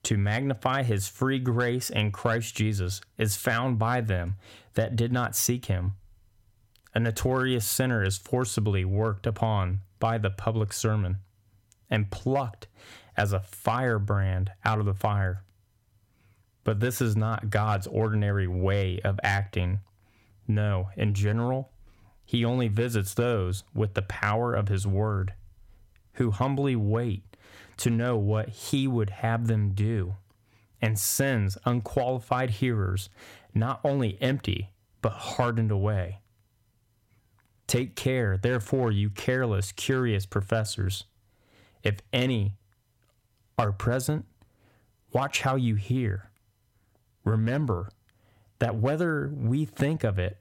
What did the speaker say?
to magnify his free grace in Christ Jesus, is found by them that did not seek him. A notorious sinner is forcibly worked upon by the public sermon and plucked as a firebrand out of the fire. But this is not God's ordinary way of acting. No, in general, he only visits those with the power of his word. Who humbly wait to know what he would have them do, and sends unqualified hearers not only empty, but hardened away. Take care, therefore, you careless, curious professors. If any are present, watch how you hear. Remember that whether we think of it